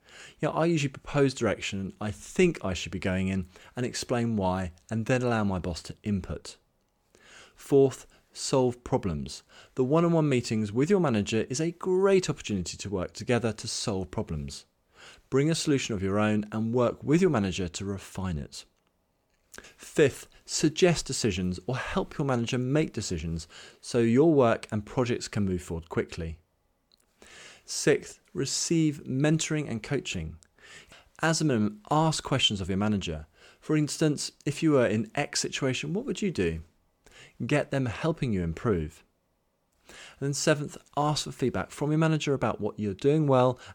you know, i usually propose direction i think i should be going in and explain why and then allow my boss to input fourth Solve problems. The one on one meetings with your manager is a great opportunity to work together to solve problems. Bring a solution of your own and work with your manager to refine it. Fifth, suggest decisions or help your manager make decisions so your work and projects can move forward quickly. Sixth, receive mentoring and coaching. As a minimum, ask questions of your manager. For instance, if you were in X situation, what would you do? Get them helping you improve. And then seventh, ask for feedback from your manager about what you're doing well